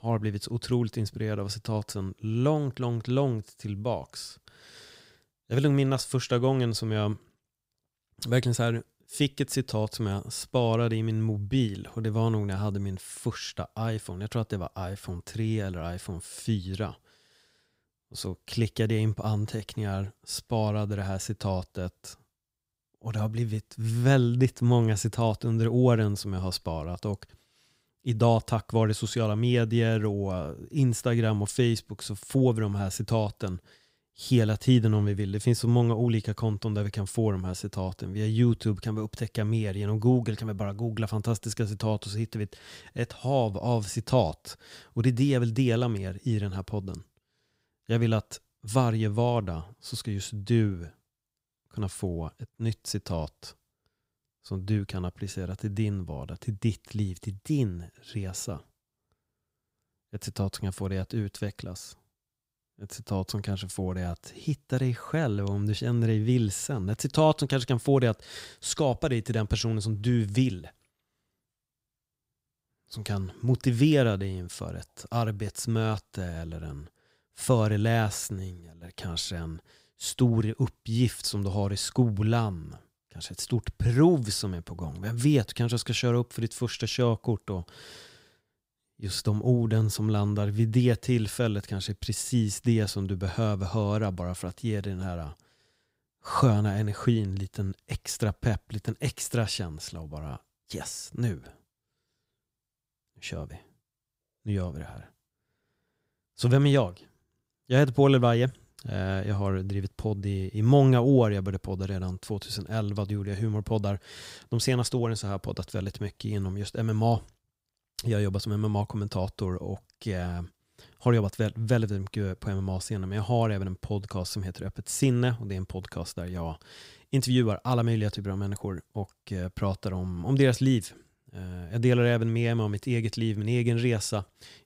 blivit otroligt inspirerad av citaten långt, långt, långt tillbaks Jag vill nog minnas första gången som jag verkligen så här... Fick ett citat som jag sparade i min mobil och det var nog när jag hade min första iPhone. Jag tror att det var iPhone 3 eller iPhone 4. Och så klickade jag in på anteckningar, sparade det här citatet och det har blivit väldigt många citat under åren som jag har sparat. Och idag tack vare sociala medier och Instagram och Facebook så får vi de här citaten hela tiden om vi vill det finns så många olika konton där vi kan få de här citaten via youtube kan vi upptäcka mer genom google kan vi bara googla fantastiska citat och så hittar vi ett hav av citat och det är det jag vill dela med er i den här podden jag vill att varje vardag så ska just du kunna få ett nytt citat som du kan applicera till din vardag till ditt liv, till din resa ett citat som kan få dig att utvecklas ett citat som kanske får dig att hitta dig själv om du känner dig vilsen Ett citat som kanske kan få dig att skapa dig till den personen som du vill Som kan motivera dig inför ett arbetsmöte eller en föreläsning Eller kanske en stor uppgift som du har i skolan Kanske ett stort prov som är på gång Vem vet, du kanske ska köra upp för ditt första körkort och Just de orden som landar vid det tillfället Kanske är precis det som du behöver höra Bara för att ge den här sköna energin Liten extra pepp, liten extra känsla och bara yes, nu Nu kör vi Nu gör vi det här Så vem är jag? Jag heter Paul Elvaye Jag har drivit podd i många år Jag började podda redan 2011 Då gjorde jag humorpoddar De senaste åren så har jag poddat väldigt mycket inom just MMA jag jobbar som MMA-kommentator och eh, har jobbat väldigt, väldigt mycket på MMA-scenen Men jag har även en podcast som heter Öppet sinne och det är en podcast där jag intervjuar alla möjliga typer av människor och eh, pratar om, om deras liv eh, Jag delar även med mig om mitt eget liv, min egen resa